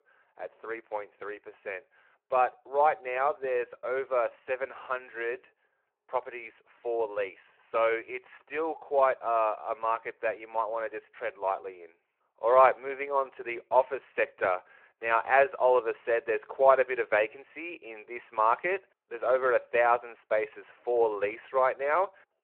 at 3.3% but right now there's over 700 Properties for lease. So it's still quite a, a market that you might want to just tread lightly in. All right, moving on to the office sector. Now, as Oliver said, there's quite a bit of vacancy in this market. There's over a thousand spaces for lease right now,